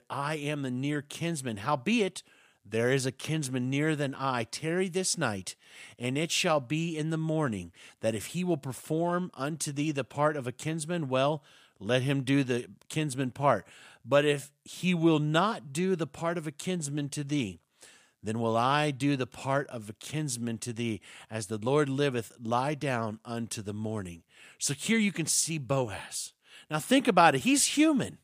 I am the near kinsman. Howbeit, there is a kinsman nearer than I tarry this night and it shall be in the morning that if he will perform unto thee the part of a kinsman well let him do the kinsman part but if he will not do the part of a kinsman to thee then will I do the part of a kinsman to thee as the lord liveth lie down unto the morning so here you can see boaz now think about it he's human